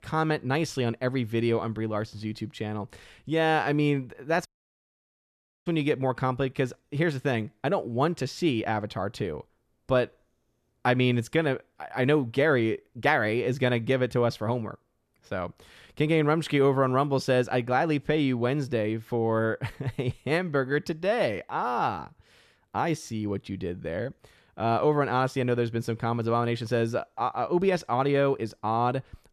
comment nicely on every video on brie larson's youtube channel yeah i mean that's when you get more complicated because here's the thing i don't want to see avatar 2 but i mean it's gonna i know gary Gary is gonna give it to us for homework so king gary over on rumble says i gladly pay you wednesday for a hamburger today ah i see what you did there uh, over on Odyssey, I know there's been some comments. Abomination says, OBS audio is odd.